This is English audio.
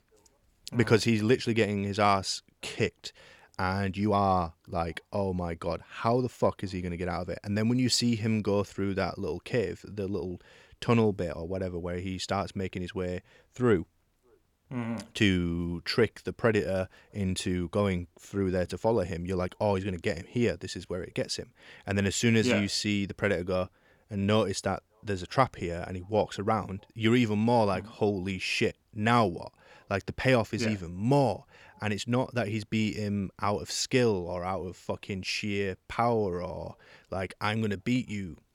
because he's literally getting his ass kicked and you are like oh my god how the fuck is he going to get out of it and then when you see him go through that little cave the little tunnel bit or whatever where he starts making his way through mm-hmm. to trick the predator into going through there to follow him you're like oh he's going to get him here this is where it gets him and then as soon as yeah. you see the predator go and notice that there's a trap here, and he walks around. You're even more like, Holy shit, now what? Like, the payoff is yeah. even more. And it's not that he's beat him out of skill or out of fucking sheer power or like, I'm gonna beat you.